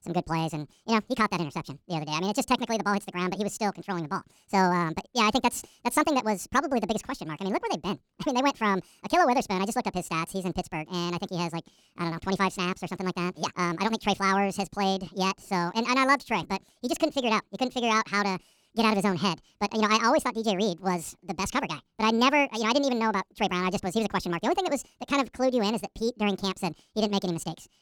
some good plays, and you know he caught that interception the other day. I mean, it's just technically the ball hits the ground, but he was still controlling the ball. So, um, but yeah, I think that's that's something that was probably the biggest question mark. I mean, look where they've been. I mean, they went from Akilah Witherspoon. I just looked up his stats. He's in Pittsburgh, and I think he has like I don't know, 25 snaps or something like that. Yeah. Um, I don't think Trey Flowers has played yet. So, and and I loved Trey, but he just couldn't figure it out. He couldn't figure out how to get out of his own head. But you know, I always thought DJ Reed was the best cover guy. But I never, you know, I didn't even know about. Trey Brown, I just was—he was a question mark. The only thing that was that kind of clued you in is that Pete during camp said he didn't make any mistakes.